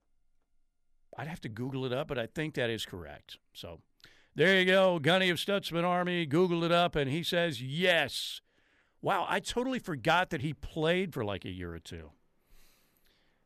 I'd have to Google it up, but I think that is correct. So there you go. Gunny of Stutsman Army googled it up, and he says, yes. Wow, I totally forgot that he played for like a year or two.